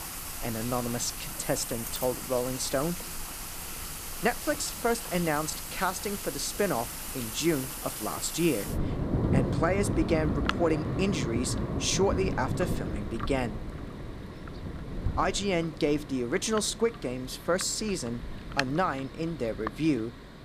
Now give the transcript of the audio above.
An anonymous contestant told Rolling Stone, "Netflix first announced casting for the spin-off in June of last year, and players began reporting injuries shortly after filming began." IGN gave the original Squid Game's first season a 9 in their review,